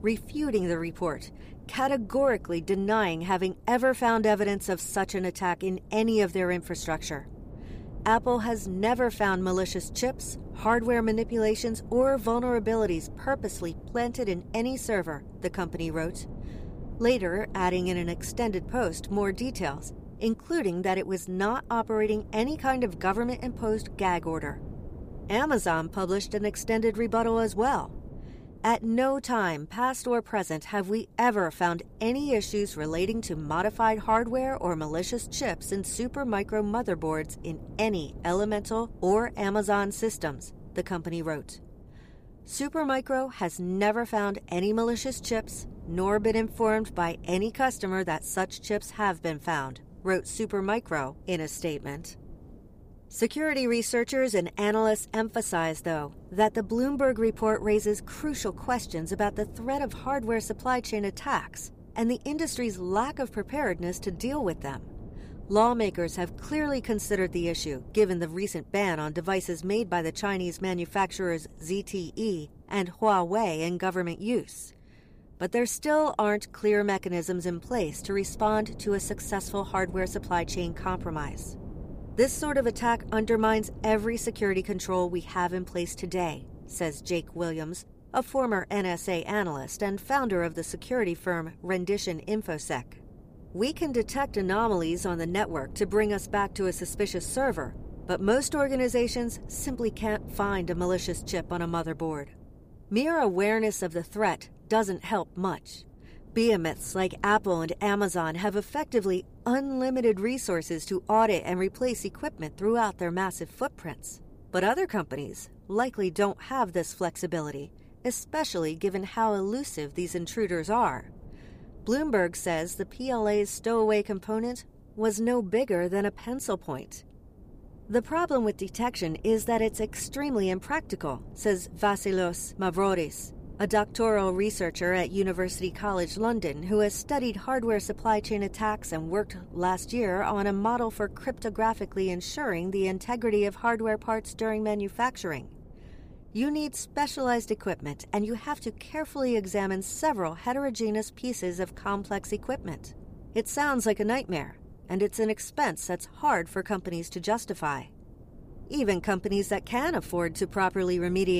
refuting the report, categorically denying having ever found evidence of such an attack in any of their infrastructure. Apple has never found malicious chips, hardware manipulations, or vulnerabilities purposely planted in any server, the company wrote. Later, adding in an extended post more details, including that it was not operating any kind of government imposed gag order. Amazon published an extended rebuttal as well. At no time, past or present, have we ever found any issues relating to modified hardware or malicious chips in SuperMicro motherboards in any Elemental or Amazon systems, the company wrote. SuperMicro has never found any malicious chips, nor been informed by any customer that such chips have been found, wrote SuperMicro in a statement. Security researchers and analysts emphasize, though, that the Bloomberg report raises crucial questions about the threat of hardware supply chain attacks and the industry's lack of preparedness to deal with them. Lawmakers have clearly considered the issue, given the recent ban on devices made by the Chinese manufacturers ZTE and Huawei in government use. But there still aren't clear mechanisms in place to respond to a successful hardware supply chain compromise. This sort of attack undermines every security control we have in place today, says Jake Williams, a former NSA analyst and founder of the security firm Rendition Infosec. We can detect anomalies on the network to bring us back to a suspicious server, but most organizations simply can't find a malicious chip on a motherboard. Mere awareness of the threat doesn't help much. Bia myths like Apple and Amazon have effectively Unlimited resources to audit and replace equipment throughout their massive footprints. But other companies likely don't have this flexibility, especially given how elusive these intruders are. Bloomberg says the PLA's stowaway component was no bigger than a pencil point. The problem with detection is that it's extremely impractical, says Vasilos Mavrodis. A doctoral researcher at University College London who has studied hardware supply chain attacks and worked last year on a model for cryptographically ensuring the integrity of hardware parts during manufacturing. You need specialized equipment and you have to carefully examine several heterogeneous pieces of complex equipment. It sounds like a nightmare and it's an expense that's hard for companies to justify. Even companies that can afford to properly